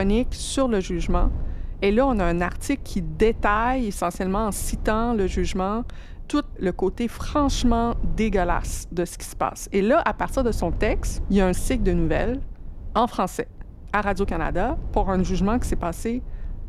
sur le jugement. Et là, on a un article qui détaille essentiellement en citant le jugement, tout le côté franchement dégueulasse de ce qui se passe. Et là, à partir de son texte, il y a un cycle de nouvelles en français à Radio-Canada pour un jugement qui s'est passé